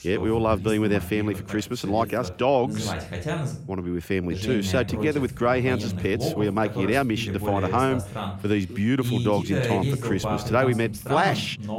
Yeah, we all love being with our family for Christmas. And like us, dogs want to be with family too. So together with Greyhounds' as pets, we are making it our mission to find a home for these beautiful dogs in time for Christmas. Today we met Flash.